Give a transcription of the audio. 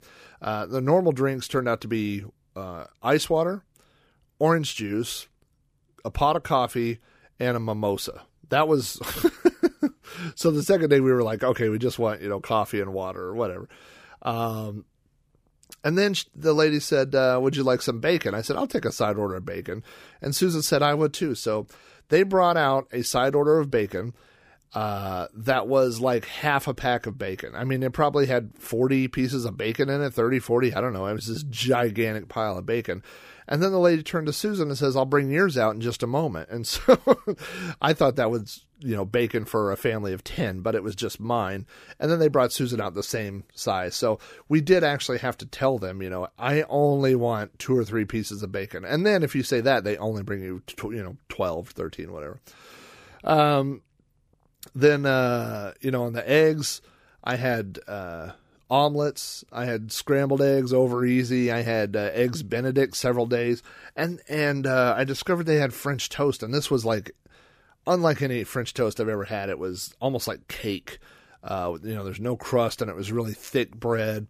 the normal drinks turned out to be uh, ice water, orange juice, a pot of coffee, and a mimosa. That was. so the second day we were like okay we just want you know coffee and water or whatever um and then the lady said uh, would you like some bacon i said i'll take a side order of bacon and susan said i would too so they brought out a side order of bacon uh, that was like half a pack of bacon. I mean, it probably had 40 pieces of bacon in it, 30, 40. I don't know. It was this gigantic pile of bacon. And then the lady turned to Susan and says, I'll bring yours out in just a moment. And so I thought that was, you know, bacon for a family of 10, but it was just mine. And then they brought Susan out the same size. So we did actually have to tell them, you know, I only want two or three pieces of bacon. And then if you say that, they only bring you, tw- you know, 12, 13, whatever. Um, then uh you know on the eggs i had uh omelets i had scrambled eggs over easy i had uh, eggs benedict several days and and uh i discovered they had french toast and this was like unlike any french toast i've ever had it was almost like cake uh you know there's no crust and it was really thick bread